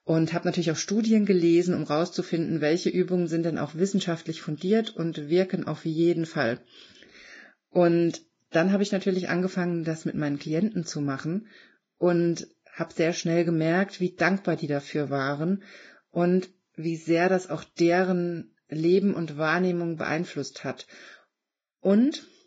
Und habe natürlich auch Studien gelesen, um herauszufinden, welche Übungen sind denn auch wissenschaftlich fundiert und wirken auf jeden Fall. Und dann habe ich natürlich angefangen, das mit meinen Klienten zu machen. Und habe sehr schnell gemerkt, wie dankbar die dafür waren und wie sehr das auch deren Leben und Wahrnehmung beeinflusst hat. Und